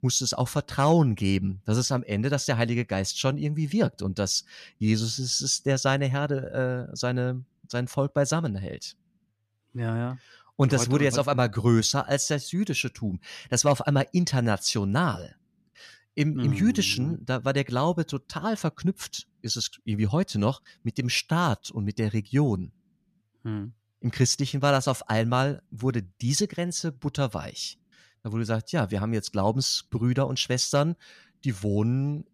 musste es auch Vertrauen geben, dass es am Ende, dass der Heilige Geist schon irgendwie wirkt und dass Jesus ist es, der seine Herde, äh, seine sein Volk beisammen hält. Ja, ja. Und das und wurde jetzt auf einmal größer als das jüdische Tum. Das war auf einmal international. Im, mhm. im Jüdischen, da war der Glaube total verknüpft, ist es wie heute noch, mit dem Staat und mit der Region. Mhm. Im Christlichen war das auf einmal, wurde diese Grenze butterweich. Da wurde gesagt, ja, wir haben jetzt Glaubensbrüder und Schwestern, die wohnen